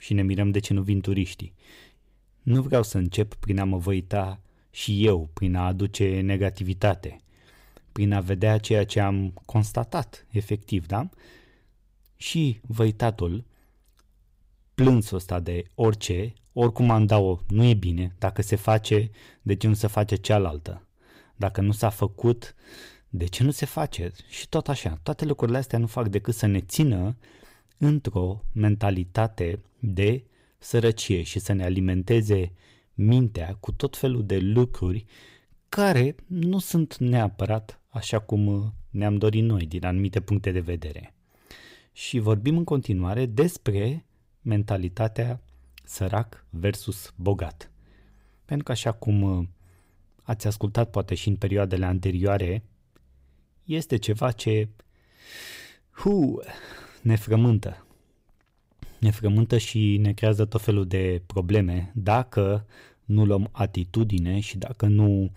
și ne mirăm de ce nu vin turiștii. Nu vreau să încep prin a mă văita și eu, prin a aduce negativitate, prin a vedea ceea ce am constatat efectiv, da? Și văitatul, plânsul ăsta de orice, oricum am o nu e bine, dacă se face, de ce nu se face cealaltă? Dacă nu s-a făcut, de ce nu se face? Și tot așa, toate lucrurile astea nu fac decât să ne țină într-o mentalitate de sărăcie și să ne alimenteze mintea cu tot felul de lucruri care nu sunt neapărat așa cum ne-am dorit noi din anumite puncte de vedere. Și vorbim în continuare despre mentalitatea sărac versus bogat. Pentru că, așa cum ați ascultat poate și în perioadele anterioare, este ceva ce hu, ne frământă. Ne frământă și ne creează tot felul de probleme dacă nu luăm atitudine și dacă nu